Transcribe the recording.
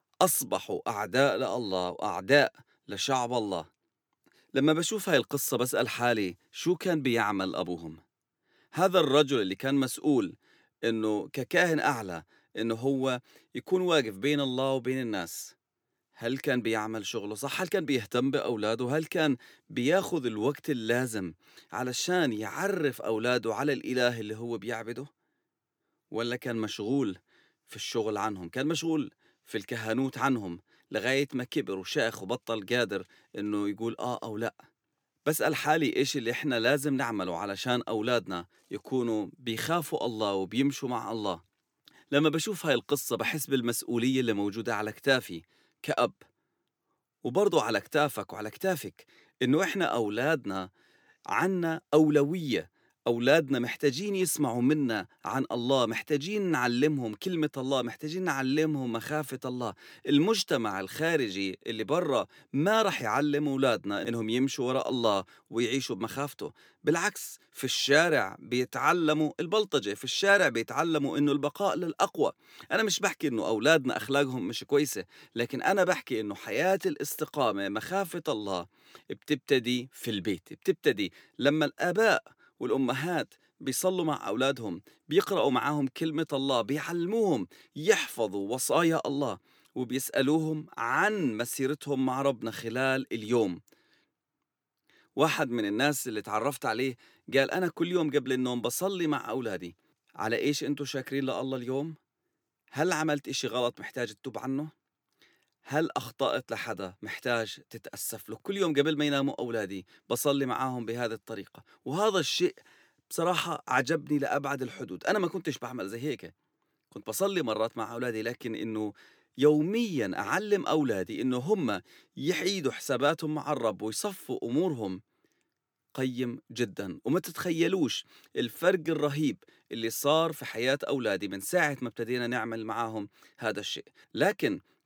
أصبحوا أعداء لله وأعداء لشعب الله لما بشوف هاي القصة بسأل حالي شو كان بيعمل أبوهم هذا الرجل اللي كان مسؤول إنه ككاهن أعلى إنه هو يكون واقف بين الله وبين الناس هل كان بيعمل شغله صح؟ هل كان بيهتم بأولاده؟ هل كان بياخذ الوقت اللازم علشان يعرف أولاده على الإله اللي هو بيعبده؟ ولا كان مشغول في الشغل عنهم؟ كان مشغول في الكهنوت عنهم لغاية ما كبر وشاخ وبطل قادر إنه يقول آه أو لا بسأل حالي إيش اللي إحنا لازم نعمله علشان أولادنا يكونوا بيخافوا الله وبيمشوا مع الله لما بشوف هاي القصة بحس بالمسؤولية اللي موجودة على كتافي كاب وبرضو على كتافك وعلى كتافك انه احنا اولادنا عنا اولويه أولادنا محتاجين يسمعوا منا عن الله محتاجين نعلمهم كلمة الله محتاجين نعلمهم مخافة الله المجتمع الخارجي اللي برا ما رح يعلم أولادنا إنهم يمشوا وراء الله ويعيشوا بمخافته بالعكس في الشارع بيتعلموا البلطجة في الشارع بيتعلموا إنه البقاء للأقوى أنا مش بحكي إنه أولادنا أخلاقهم مش كويسة لكن أنا بحكي إنه حياة الاستقامة مخافة الله بتبتدي في البيت بتبتدي لما الأباء والأمهات بيصلوا مع أولادهم بيقرأوا معاهم كلمة الله بيعلموهم يحفظوا وصايا الله وبيسألوهم عن مسيرتهم مع ربنا خلال اليوم واحد من الناس اللي تعرفت عليه قال أنا كل يوم قبل النوم بصلي مع أولادي على إيش أنتوا شاكرين لله اليوم؟ هل عملت إشي غلط محتاج تتوب عنه؟ هل أخطأت لحدا محتاج تتأسف له كل يوم قبل ما يناموا أولادي بصلي معاهم بهذه الطريقة وهذا الشيء بصراحة عجبني لأبعد الحدود أنا ما كنتش بعمل زي هيك كنت بصلي مرات مع أولادي لكن إنه يوميا أعلم أولادي إنه هم يحيدوا حساباتهم مع الرب ويصفوا أمورهم قيم جدا وما تتخيلوش الفرق الرهيب اللي صار في حياة أولادي من ساعة ما ابتدينا نعمل معاهم هذا الشيء لكن